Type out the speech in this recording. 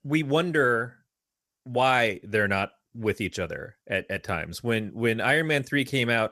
we wonder why they're not with each other at, at times. When when Iron Man 3 came out